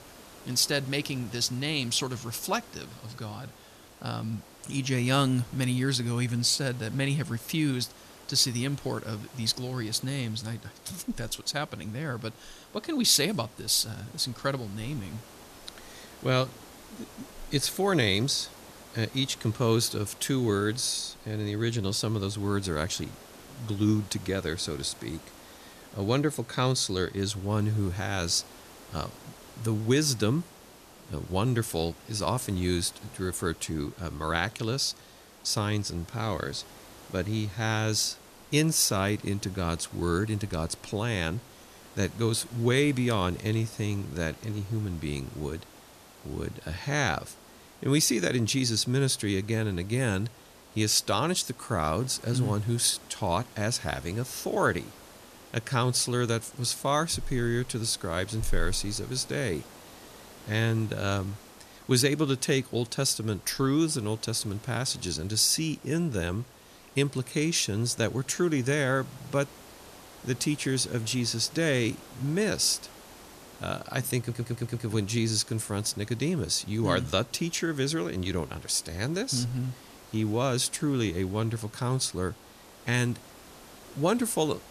instead making this name sort of reflective of god um, EJ Young many years ago even said that many have refused to see the import of these glorious names. And I, I think that's what's happening there. But what can we say about this, uh, this incredible naming? Well, it's four names, uh, each composed of two words. And in the original, some of those words are actually glued together, so to speak. A wonderful counselor is one who has uh, the wisdom, uh, wonderful is often used to refer to uh, miraculous signs and powers. But he has insight into God's word, into God's plan, that goes way beyond anything that any human being would, would have. And we see that in Jesus' ministry again and again. He astonished the crowds as mm-hmm. one who's taught as having authority, a counselor that was far superior to the scribes and Pharisees of his day, and um, was able to take Old Testament truths and Old Testament passages and to see in them implications that were truly there but the teachers of Jesus day missed uh, I think of when Jesus confronts Nicodemus you are mm. the teacher of Israel and you don't understand this mm-hmm. he was truly a wonderful counselor and wonderful